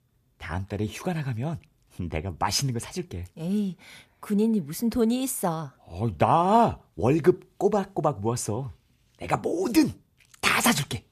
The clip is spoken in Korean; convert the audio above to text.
다음 달에 휴가 나가면... 내가 맛있는 거 사줄게. 에이. 군인이 무슨 돈이 있어? 어, 나 월급 꼬박꼬박 모았어. 내가 뭐든 다 사줄게.